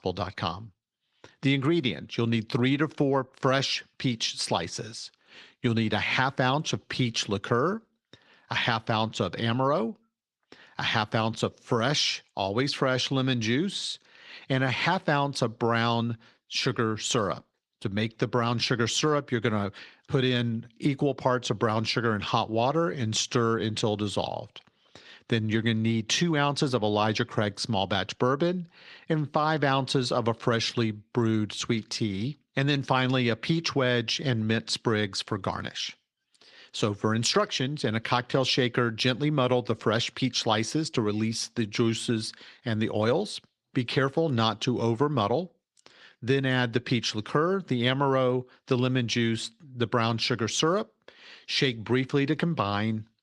The ingredients, you'll need three to four fresh peach slices. You'll need a half ounce of peach liqueur, a half ounce of amaro, a half ounce of fresh, always fresh lemon juice, and a half ounce of brown sugar syrup. To make the brown sugar syrup, you're gonna put in equal parts of brown sugar in hot water and stir until dissolved. Then you're going to need two ounces of Elijah Craig small batch bourbon and five ounces of a freshly brewed sweet tea. And then finally, a peach wedge and mint sprigs for garnish. So, for instructions, in a cocktail shaker, gently muddle the fresh peach slices to release the juices and the oils. Be careful not to over muddle. Then add the peach liqueur, the amaro, the lemon juice, the brown sugar syrup. Shake briefly to combine.